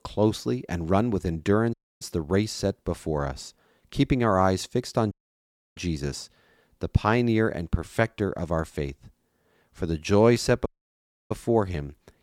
closely and run with endurance the race set before us, keeping our eyes fixed on Jesus, the pioneer and perfecter of our faith. For the joy set before him,